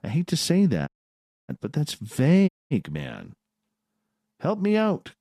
I hate to say that, but that's vague, man. Help me out.